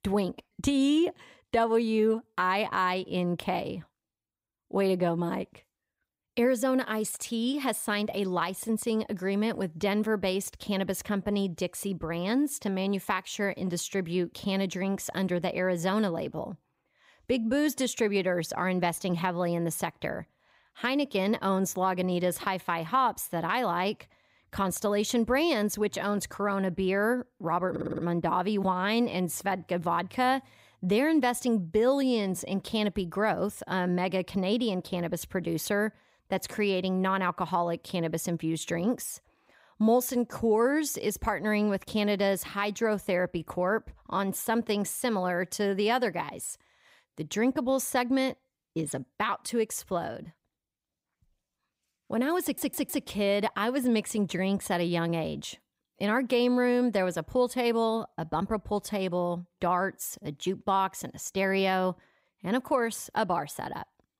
Dwink. D W I I N K. Way to go, Mike. Arizona Ice Tea has signed a licensing agreement with Denver based cannabis company Dixie Brands to manufacture and distribute canna drinks under the Arizona label. Big booze distributors are investing heavily in the sector. Heineken owns Lagunitas Hi-Fi Hops that I like, Constellation Brands which owns Corona beer, Robert Mondavi wine and Svedka vodka. They're investing billions in Canopy Growth, a mega Canadian cannabis producer that's creating non-alcoholic cannabis infused drinks. Molson Coors is partnering with Canada's Hydrotherapy Corp on something similar to the other guys. The drinkable segment is about to explode. When I was a kid, I was mixing drinks at a young age. In our game room, there was a pool table, a bumper pool table, darts, a jukebox, and a stereo, and of course, a bar setup.